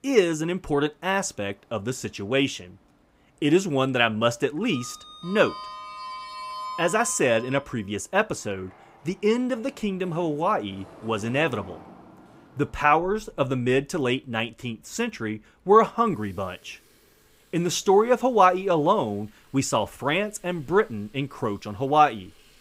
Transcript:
is an important aspect of the situation. It is one that I must at least note. As I said in a previous episode, the end of the Kingdom of Hawaii was inevitable. The powers of the mid to late 19th century were a hungry bunch. In the story of Hawaii alone, we saw France and Britain encroach on Hawaii.